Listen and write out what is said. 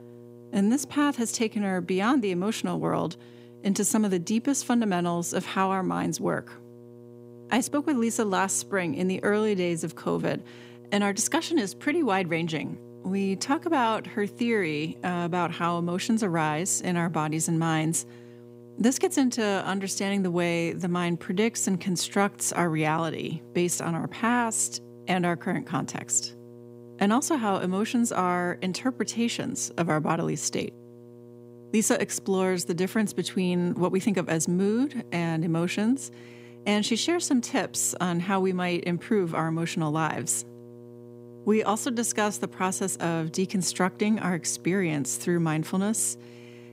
And this path has taken her beyond the emotional world into some of the deepest fundamentals of how our minds work. I spoke with Lisa last spring in the early days of COVID, and our discussion is pretty wide ranging. We talk about her theory about how emotions arise in our bodies and minds. This gets into understanding the way the mind predicts and constructs our reality based on our past and our current context. And also, how emotions are interpretations of our bodily state. Lisa explores the difference between what we think of as mood and emotions, and she shares some tips on how we might improve our emotional lives. We also discuss the process of deconstructing our experience through mindfulness